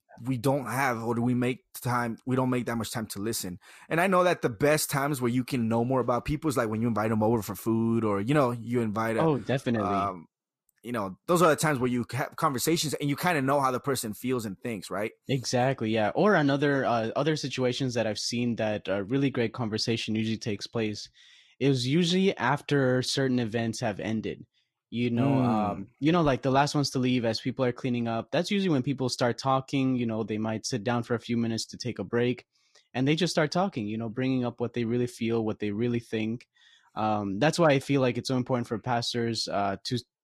we don't have or do we make time we don't make that much time to listen and i know that the best times where you can know more about people is like when you invite them over for food or you know you invite a, oh definitely um, you know, those are the times where you have conversations, and you kind of know how the person feels and thinks, right? Exactly, yeah. Or another uh, other situations that I've seen that a really great conversation usually takes place is usually after certain events have ended. You know, mm. um, you know, like the last ones to leave as people are cleaning up. That's usually when people start talking. You know, they might sit down for a few minutes to take a break, and they just start talking. You know, bringing up what they really feel, what they really think. Um, that's why I feel like it's so important for pastors uh, to